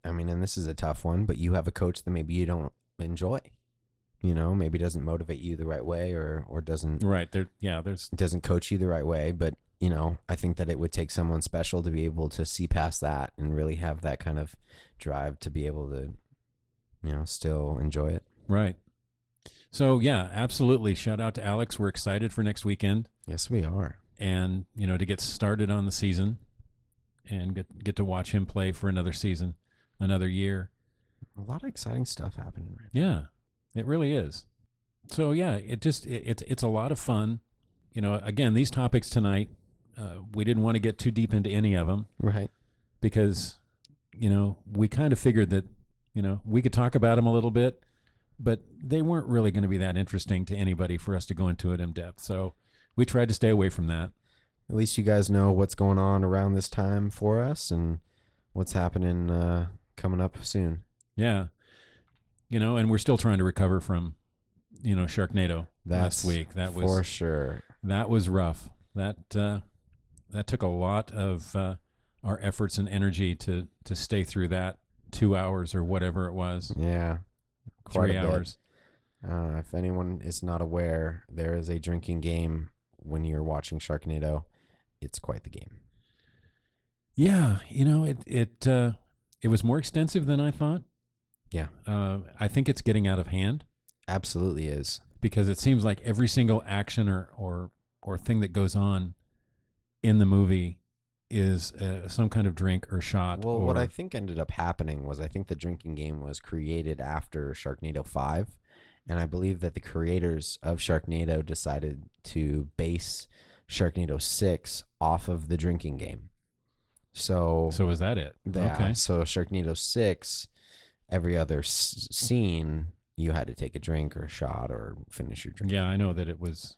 i mean and this is a tough one but you have a coach that maybe you don't enjoy you know maybe doesn't motivate you the right way or or doesn't right there yeah there's doesn't coach you the right way but you know i think that it would take someone special to be able to see past that and really have that kind of drive to be able to you know still enjoy it right so yeah absolutely shout out to alex we're excited for next weekend yes we are and you know to get started on the season and get get to watch him play for another season another year a lot of exciting stuff happening right yeah now. it really is so yeah it just it's it, it's a lot of fun you know again these topics tonight uh we didn't want to get too deep into any of them right because you know we kind of figured that you know we could talk about them a little bit but they weren't really going to be that interesting to anybody for us to go into it in depth so we tried to stay away from that at least you guys know what's going on around this time for us and what's happening uh coming up soon yeah you know and we're still trying to recover from you know sharknado That's last week that for was for sure that was rough that uh that took a lot of uh, our efforts and energy to to stay through that two hours or whatever it was. Yeah, quite three hours. Uh, if anyone is not aware, there is a drinking game when you're watching Sharknado. It's quite the game. Yeah, you know it. It uh, it was more extensive than I thought. Yeah, uh, I think it's getting out of hand. Absolutely is because it seems like every single action or or, or thing that goes on. In the movie, is uh, some kind of drink or shot. Well, or... what I think ended up happening was I think the drinking game was created after Sharknado Five, and I believe that the creators of Sharknado decided to base Sharknado Six off of the drinking game. So, so was that it? Yeah, okay. So Sharknado Six, every other s- scene, you had to take a drink or a shot or finish your drink. Yeah, I know that it was